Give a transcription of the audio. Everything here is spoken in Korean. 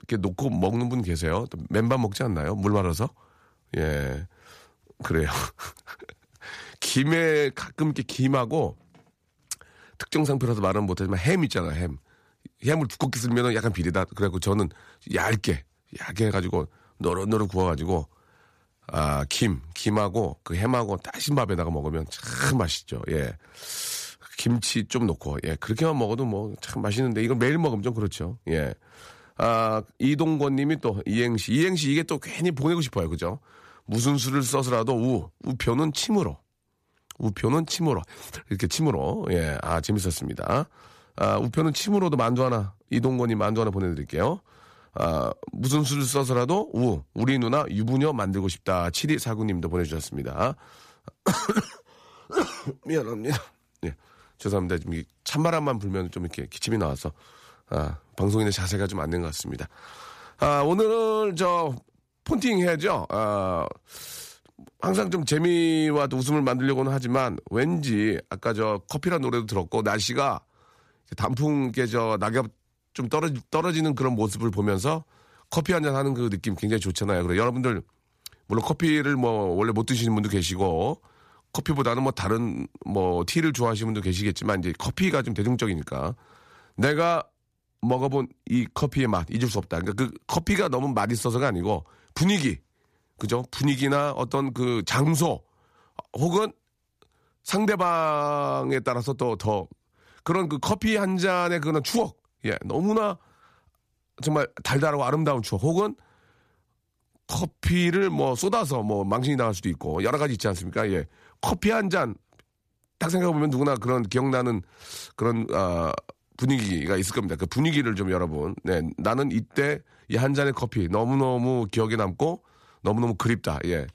놓고 먹는 분 계세요? 맨밥 먹지 않나요? 물 말아서? 예. 그래요. 김에, 가끔 이렇게 김하고 특정상표로서 말은 못하지만 햄 있잖아요, 햄. 햄을 두껍게 쓸면 약간 비리다. 그래가고 저는 얇게, 얇게 해가지고 노릇노릇 구워가지고. 아, 김, 김하고, 그, 해마고 따신 밥에다가 먹으면 참 맛있죠. 예. 김치 좀 넣고, 예. 그렇게만 먹어도 뭐, 참 맛있는데, 이거 매일 먹으면 좀 그렇죠. 예. 아, 이동권 님이 또, 이행시. 이행시 이게 또 괜히 보내고 싶어요. 그죠? 무슨 수를 써서라도 우, 우표는 침으로. 우표는 침으로. 이렇게 침으로. 예. 아, 재밌었습니다. 아, 우표는 침으로도 만두 하나, 이동권 님 만두 하나 보내드릴게요. 아, 무슨 술을 써서라도, 우, 우리 누나, 유부녀 만들고 싶다. 7249님도 보내주셨습니다. 미안합니다. 예. 네, 죄송합니다. 지금 찬바람만 불면 좀 이렇게 기침이 나와서, 아, 방송인의 자세가 좀안된것 같습니다. 아, 오늘은 저, 폰팅 해야죠. 아, 항상 좀 재미와 웃음을 만들려고는 하지만, 왠지 아까 저 커피란 노래도 들었고, 날씨가 단풍 깨져 낙엽, 좀 떨어지, 떨어지는 그런 모습을 보면서 커피 한잔 하는 그 느낌 굉장히 좋잖아요. 그래서 여러분들 물론 커피를 뭐 원래 못 드시는 분도 계시고 커피보다는 뭐 다른 뭐 티를 좋아하시는 분도 계시겠지만 이제 커피가 좀 대중적이니까 내가 먹어본 이 커피의 맛 잊을 수 없다. 그러니까 그 커피가 너무 맛있어서가 아니고 분위기 그죠? 분위기나 어떤 그 장소 혹은 상대방에 따라서 또더 그런 그 커피 한 잔의 그런 추억. 예, 너무나 정말 달달하고 아름다운 추억, 혹은 커피를 뭐 쏟아서 뭐 망신이 나갈 수도 있고, 여러 가지 있지 않습니까? 예, 커피 한 잔, 딱 생각해보면 누구나 그런 기억나는 그런 어, 분위기가 있을 겁니다. 그 분위기를 좀 여러분, 네, 예, 나는 이때 이한 잔의 커피 너무너무 기억에 남고, 너무너무 그립다, 예.